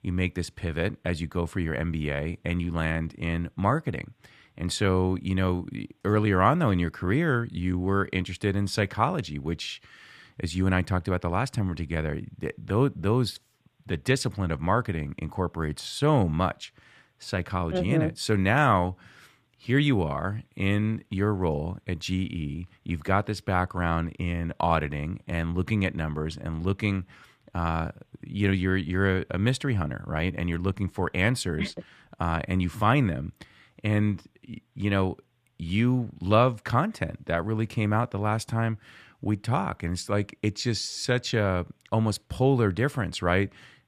you make this pivot as you go for your MBA and you land in marketing. And so you know, earlier on though in your career, you were interested in psychology, which, as you and I talked about the last time we were together, th- those the discipline of marketing incorporates so much psychology mm-hmm. in it. So now, here you are in your role at GE. You've got this background in auditing and looking at numbers and looking, uh, you know, you're you're a mystery hunter, right? And you're looking for answers, uh, and you find them, and you know, you love content that really came out the last time we talked, and it's like it's just such a almost polar difference, right?